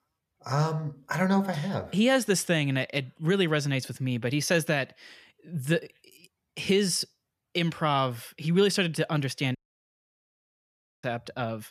Um I don't know if I have. He has this thing and it, it really resonates with me but he says that the his improv he really started to understand concept of